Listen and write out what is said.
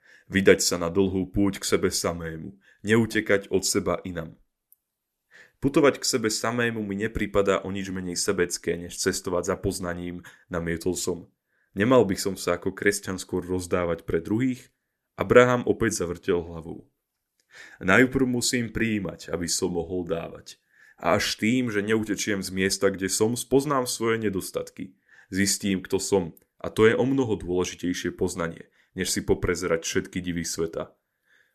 Vydať sa na dlhú púť k sebe samému. Neutekať od seba inam. Putovať k sebe samému mi nepripadá o nič menej sebecké, než cestovať za poznaním, namietol som. Nemal by som sa ako kresťan skôr rozdávať pre druhých? Abraham opäť zavrtel hlavu. Najprv musím prijímať, aby som mohol dávať. A až tým, že neutečiem z miesta, kde som, spoznám svoje nedostatky. Zistím, kto som. A to je o mnoho dôležitejšie poznanie, než si poprezerať všetky divy sveta.